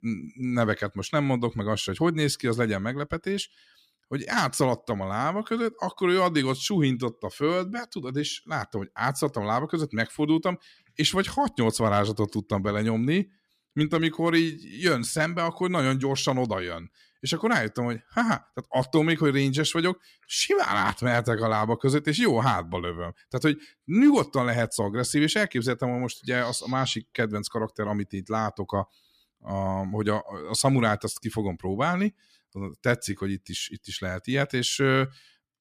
neveket most nem mondok, meg azt hogy hogy néz ki, az legyen meglepetés, hogy átszaladtam a lába között, akkor ő addig ott suhintott a földbe, tudod, és láttam, hogy átszaladtam a lábak között, megfordultam, és vagy 6-8 varázslatot tudtam belenyomni, mint amikor így jön szembe, akkor nagyon gyorsan odajön és akkor rájöttem, hogy ha tehát attól még, hogy rangers vagyok, simán átmehetek a lába között, és jó, hátba lövöm. Tehát, hogy nyugodtan lehetsz agresszív, és elképzeltem, hogy most ugye az a másik kedvenc karakter, amit itt látok, a, a hogy a, a szamurát azt ki fogom próbálni, tetszik, hogy itt is, itt is lehet ilyet, és